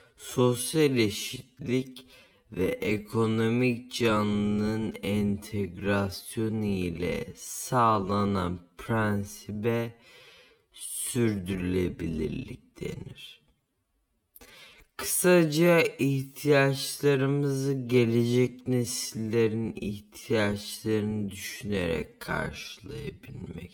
sosyal eşitlik ve ekonomik canlılığın entegrasyonu ile sağlanan prensibe sürdürülebilirlik denir. Kısaca ihtiyaçlarımızı gelecek nesillerin ihtiyaçlarını düşünerek